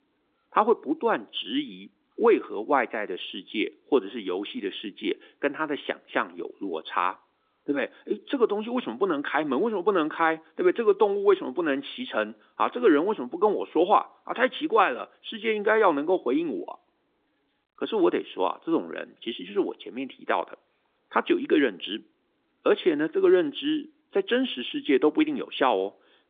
，他会不断质疑。为何外在的世界，或者是游戏的世界，跟他的想象有落差，对不对？诶，这个东西为什么不能开门？为什么不能开？对不对？这个动物为什么不能骑乘？啊，这个人为什么不跟我说话？啊，太奇怪了！世界应该要能够回应我。可是我得说啊，这种人其实就是我前面提到的，他只有一个认知，而且呢，这个认知在真实世界都不一定有效哦